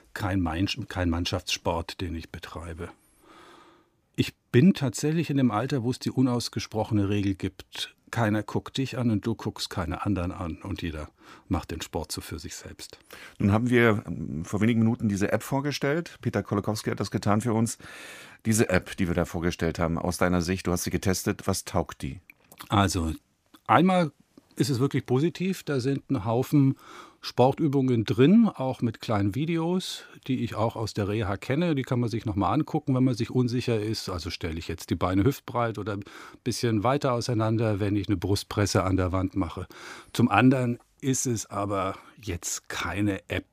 kein Mannschaftssport, den ich betreibe. Ich bin tatsächlich in dem Alter, wo es die unausgesprochene Regel gibt, keiner guckt dich an und du guckst keine anderen an. Und jeder macht den Sport so für sich selbst. Nun haben wir vor wenigen Minuten diese App vorgestellt. Peter Kolokowski hat das getan für uns. Diese App, die wir da vorgestellt haben, aus deiner Sicht, du hast sie getestet, was taugt die? Also, einmal ist es wirklich positiv. Da sind ein Haufen. Sportübungen drin, auch mit kleinen Videos, die ich auch aus der Reha kenne. Die kann man sich nochmal angucken, wenn man sich unsicher ist. Also stelle ich jetzt die Beine hüftbreit oder ein bisschen weiter auseinander, wenn ich eine Brustpresse an der Wand mache. Zum anderen ist es aber jetzt keine App